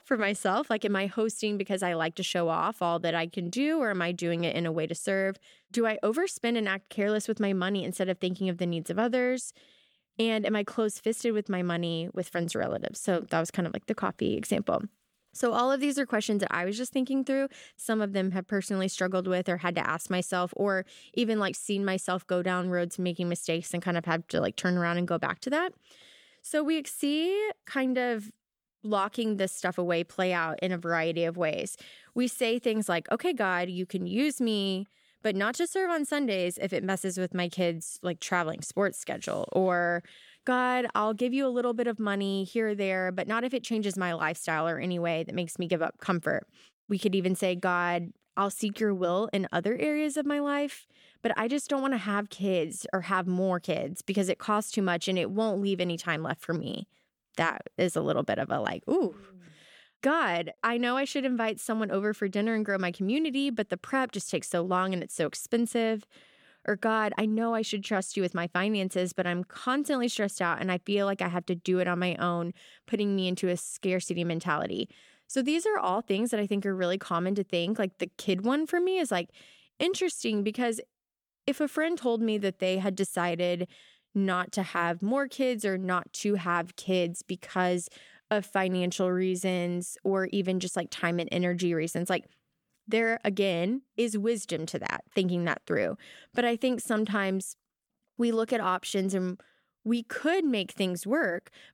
for myself like am i hosting because i like to show off all that i can do or am i doing it in a way to serve do i overspend and act careless with my money instead of thinking of the needs of others and am i close-fisted with my money with friends or relatives so that was kind of like the coffee example so, all of these are questions that I was just thinking through. Some of them have personally struggled with or had to ask myself, or even like seen myself go down roads making mistakes and kind of had to like turn around and go back to that. So, we see kind of locking this stuff away play out in a variety of ways. We say things like, okay, God, you can use me, but not to serve on Sundays if it messes with my kids' like traveling sports schedule or. God, I'll give you a little bit of money here or there, but not if it changes my lifestyle or any way that makes me give up comfort. We could even say, God, I'll seek your will in other areas of my life, but I just don't want to have kids or have more kids because it costs too much and it won't leave any time left for me. That is a little bit of a like, ooh, God, I know I should invite someone over for dinner and grow my community, but the prep just takes so long and it's so expensive. Or, God, I know I should trust you with my finances, but I'm constantly stressed out and I feel like I have to do it on my own, putting me into a scarcity mentality. So, these are all things that I think are really common to think. Like the kid one for me is like interesting because if a friend told me that they had decided not to have more kids or not to have kids because of financial reasons or even just like time and energy reasons, like there again is wisdom to that, thinking that through. But I think sometimes we look at options and we could make things work,